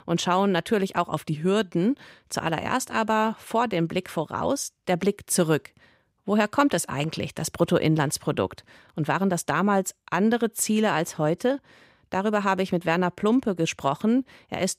und schauen natürlich auch auf die Hürden, zuallererst aber vor dem Blick voraus der Blick zurück. Woher kommt es eigentlich, das Bruttoinlandsprodukt? Und waren das damals andere Ziele als heute? darüber habe ich mit werner plumpe gesprochen er ist